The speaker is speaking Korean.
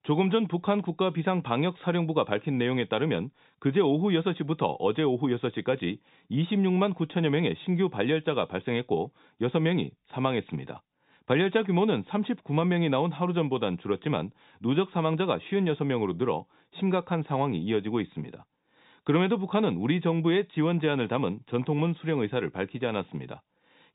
조금 전 북한 국가비상방역사령부가 밝힌 내용에 따르면 그제 오후 6시부터 어제 오후 6시까지 26만 9천여 명의 신규 발열자가 발생했고 6명이 사망했습니다. 발열자 규모는 39만 명이 나온 하루 전보단 줄었지만 누적 사망자가 56명으로 늘어 심각한 상황이 이어지고 있습니다. 그럼에도 북한은 우리 정부의 지원 제안을 담은 전통문 수령 의사를 밝히지 않았습니다.